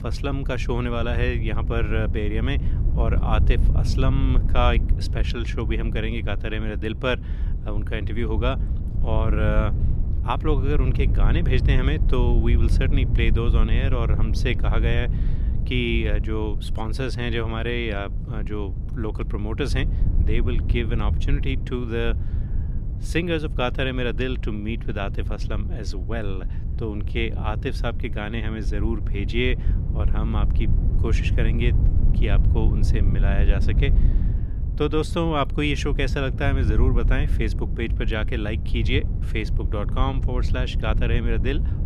असलम का शो होने वाला है यहाँ पर बेरिया में और आतिफ असलम का एक स्पेशल शो भी हम करेंगे गाता रहे मेरे दिल पर उनका इंटरव्यू होगा और आप लोग अगर उनके गाने भेजते हैं हमें तो we will certain play those on air और हमसे कहा गया है कि जो स्पॉन्सर्स हैं जो हमारे जो लोकल प्रोमोटर्स हैं they will give an opportunity to the singers of गाता रहे मेरा दिल to meet with Atif Aslam as well तो उनके आतिफ साहब के गाने हमें ज़रूर भेजिए और हम आपकी कोशिश करेंगे कि आपको उनसे मिलाया जा सके तो दोस्तों आपको ये शो कैसा लगता है हमें ज़रूर बताएं फेसबुक पेज पर जा लाइक कीजिए Facebook dot com Ford slash गाता रहे मेरा दिल